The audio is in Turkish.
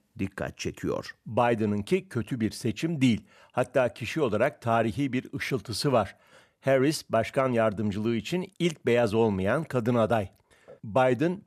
dikkat çekiyor. Biden'ınki kötü bir seçim değil. Hatta kişi olarak tarihi bir ışıltısı var. Harris başkan yardımcılığı için ilk beyaz olmayan kadın aday. Biden